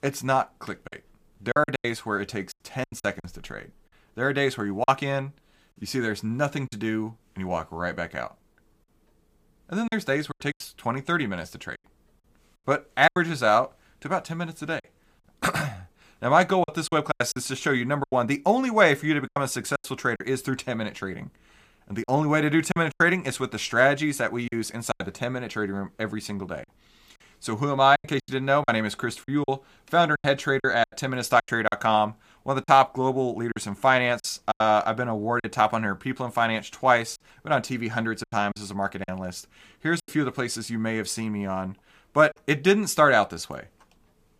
it's not clickbait. There are days where it takes 10 seconds to trade. There are days where you walk in, you see there's nothing to do, and you walk right back out. And then there's days where it takes 20, 30 minutes to trade, but averages out to about 10 minutes a day. now, my goal with this web class is to show you number one, the only way for you to become a successful trader is through 10 minute trading. And the only way to do 10 minute trading is with the strategies that we use inside the 10 minute trading room every single day. So who am I? In case you didn't know, my name is Christopher Yule, founder and head trader at TenMinuteStockTrader.com, one of the top global leaders in finance. Uh, I've been awarded top 100 people in finance twice. I've been on TV hundreds of times as a market analyst. Here's a few of the places you may have seen me on. But it didn't start out this way.